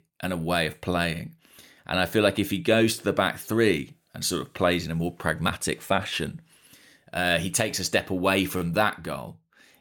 and a way of playing. And I feel like if he goes to the back three and sort of plays in a more pragmatic fashion, uh, he takes a step away from that goal.